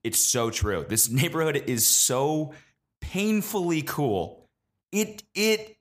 it's so true. This neighborhood is so painfully cool. It it